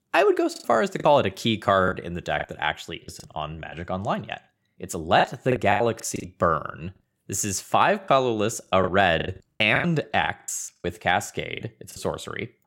I would go so far as to call it a key card in the deck that actually isn't on Magic Online yet. It's Let the Galaxy Burn. This is five colorless, a red, and X with Cascade. It's a sorcery.